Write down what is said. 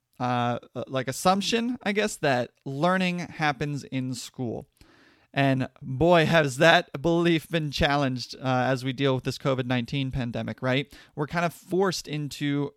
like assumption i guess that learning happens in school and boy has that belief been challenged uh, as we deal with this covid-19 pandemic right we're kind of forced into